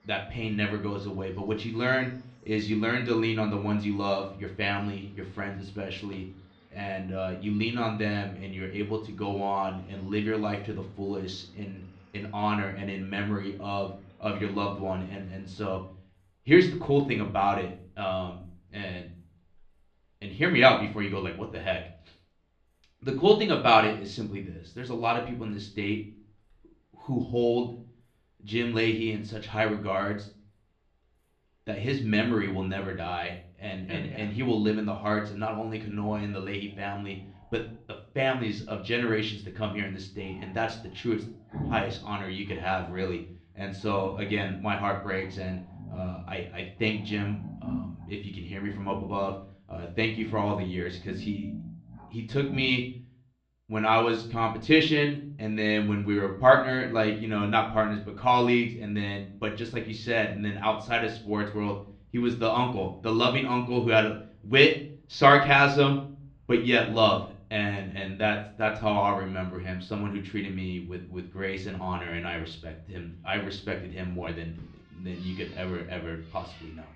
that pain never goes away, but what you learn is you learn to lean on the ones you love, your family, your friends especially, and uh, you lean on them, and you're able to go on and live your life to the fullest in in honor and in memory of of your loved one, and and so, here's the cool thing about it, um, and and hear me out before you go like what the heck. The cool thing about it is simply this: there's a lot of people in this state who hold. Jim Leahy in such high regards that his memory will never die and and, yeah, yeah. and he will live in the hearts of not only Kanoa and the Leahy family but the families of generations that come here in this state and that's the truest highest honor you could have really And so again my heart breaks and uh, I, I thank Jim um, if you can hear me from up above uh, thank you for all the years because he he took me, when I was competition, and then when we were a partner, like you know, not partners but colleagues, and then but just like you said, and then outside of sports world, he was the uncle, the loving uncle who had a wit, sarcasm, but yet love, and and that's that's how I remember him. Someone who treated me with with grace and honor, and I respect him. I respected him more than than you could ever ever possibly know.